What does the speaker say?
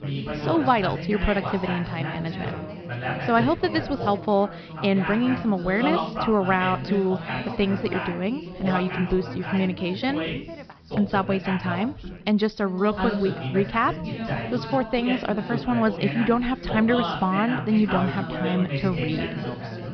so vital to your productivity and time management. So I hope that this was helpful in bringing some awareness to around to the things that you're doing and how you can boost your communication and stop wasting time. And just a real quick week recap. Those four things are the first one was if you don't have time to respond, then you don't have time to read.